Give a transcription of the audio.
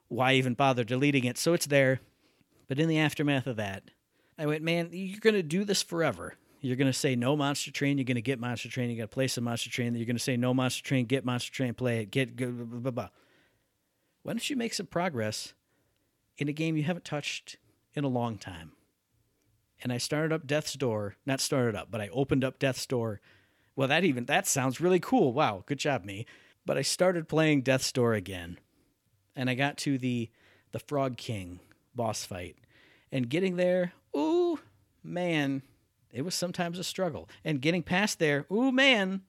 why even bother deleting it? So it's there. But in the aftermath of that, I went, man, you're gonna do this forever. You're gonna say no monster train, you're gonna get monster train, you're gonna play some monster train, that you're gonna say no monster train, get monster train, play it, get good. Blah blah blah. Why don't you make some progress in a game you haven't touched in a long time? And I started up Death's Door, not started up, but I opened up Death's Door. Well that even that sounds really cool. Wow, good job me. But I started playing Death Door again. And I got to the, the Frog King boss fight. And getting there, ooh, man, it was sometimes a struggle. And getting past there, ooh, man,